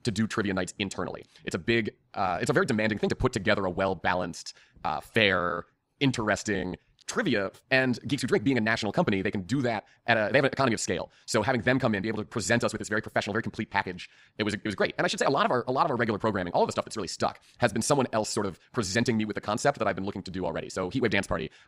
to do trivia nights internally. It's a big. Uh, it's a very demanding thing to put together a well balanced, uh, fair, interesting trivia and geeks who drink. Being a national company, they can do that at a. They have an economy of scale, so having them come in, be able to present us with this very professional, very complete package, it was it was great. And I should say a lot of our a lot of our regular programming, all of the stuff that's really stuck, has been someone else sort of. Presenting me with the concept that I've been looking to do already. So, Heatwave Dance Party.